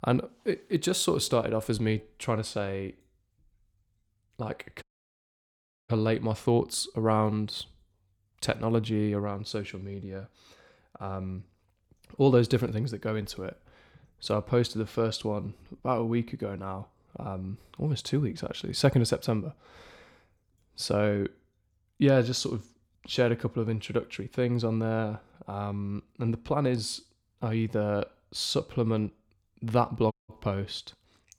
it, it just sort of started off as me trying to say, like, collate my thoughts around technology, around social media, um, all those different things that go into it. So I posted the first one about a week ago now. Um, almost two weeks, actually, 2nd of September. So, yeah, just sort of shared a couple of introductory things on there. Um, and the plan is I either supplement that blog post